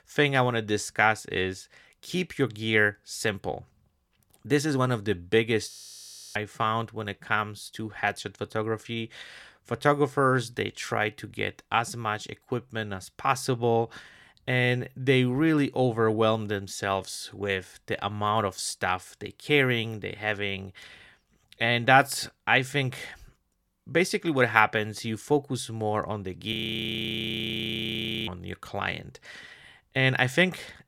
thing i want to discuss is keep your gear simple this is one of the biggest i found when it comes to headshot photography photographers they try to get as much equipment as possible and they really overwhelm themselves with the amount of stuff they're carrying they're having and that's i think Basically, what happens, you focus more on the gear on your client. And I think